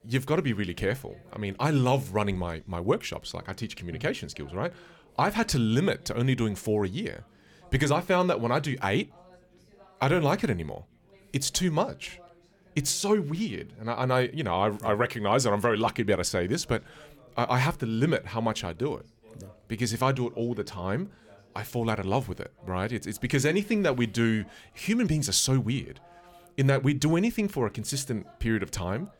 you've got to be really careful. I mean, I love running my, my workshops, like I teach communication mm. skills, right? I've had to limit to only doing four a year because I found that when I do eight, I don't like it anymore. It's too much. It's so weird, and I, and I you know, I, I recognize that. I'm very lucky to be able to say this, but I have to limit how much I do it, yeah. because if I do it all the time, I fall out of love with it, right? It's, it's because anything that we do, human beings are so weird, in that we do anything for a consistent period of time,